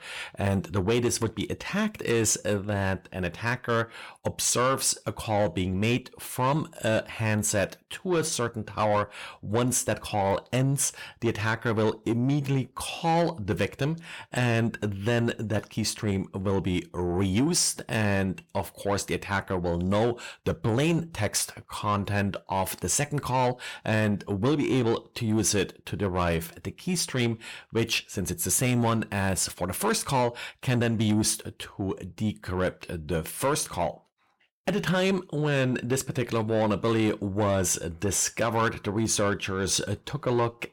And the way this would be attacked is that an attacker Observes a call being made from a handset to a certain tower. Once that call ends, the attacker will immediately call the victim and then that key stream will be reused. And of course, the attacker will know the plain text content of the second call and will be able to use it to derive the key stream, which since it's the same one as for the first call can then be used to decrypt the first call. At the time when this particular vulnerability was discovered, the researchers took a look